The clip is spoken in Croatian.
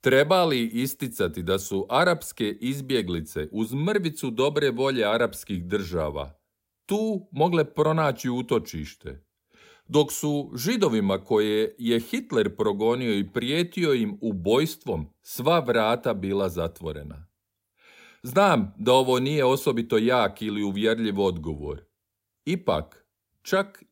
Treba li isticati da su arapske izbjeglice uz mrvicu dobre volje arapskih država tu mogle pronaći utočište? dok su židovima koje je Hitler progonio i prijetio im ubojstvom sva vrata bila zatvorena. Znam da ovo nije osobito jak ili uvjerljiv odgovor. Ipak, čak